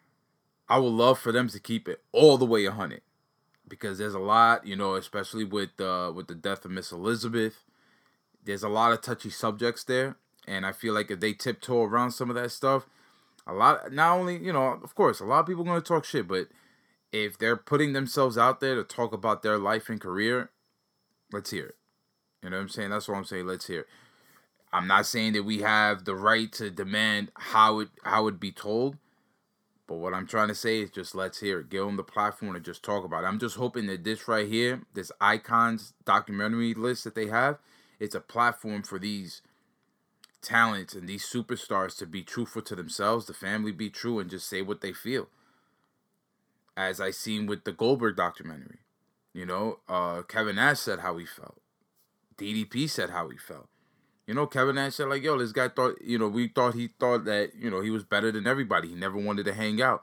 I would love for them to keep it all the way 100. Because there's a lot, you know, especially with uh with the death of Miss Elizabeth. There's a lot of touchy subjects there. And I feel like if they tiptoe around some of that stuff, a lot not only, you know, of course, a lot of people are gonna talk shit, but. If they're putting themselves out there to talk about their life and career, let's hear it. You know what I'm saying? That's what I'm saying. Let's hear. It. I'm not saying that we have the right to demand how it how it be told, but what I'm trying to say is just let's hear it. Give them the platform to just talk about it. I'm just hoping that this right here, this icons documentary list that they have, it's a platform for these talents and these superstars to be truthful to themselves, the family be true, and just say what they feel. As I seen with the Goldberg documentary, you know, uh, Kevin Nash said how he felt. DDP said how he felt. You know, Kevin Nash said like, "Yo, this guy thought, you know, we thought he thought that, you know, he was better than everybody. He never wanted to hang out."